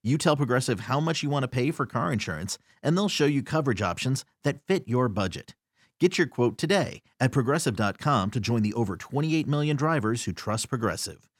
You tell Progressive how much you want to pay for car insurance, and they'll show you coverage options that fit your budget. Get your quote today at progressive.com to join the over 28 million drivers who trust Progressive.